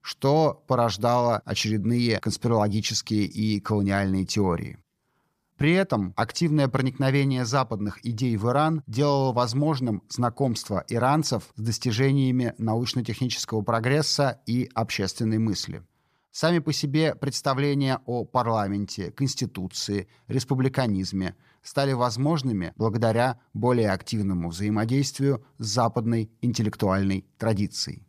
что порождало очередные конспирологические и колониальные теории. При этом активное проникновение западных идей в Иран делало возможным знакомство иранцев с достижениями научно-технического прогресса и общественной мысли. Сами по себе представления о парламенте, конституции, республиканизме стали возможными благодаря более активному взаимодействию с западной интеллектуальной традицией.